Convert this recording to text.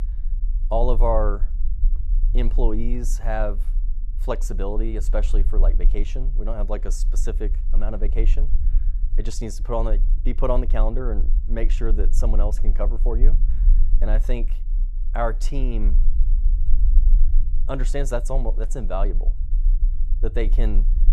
all of our employees have flexibility especially for like vacation. We don't have like a specific amount of vacation. It just needs to put on the, be put on the calendar and make sure that someone else can cover for you. And I think our team understands that's almost that's invaluable. That they can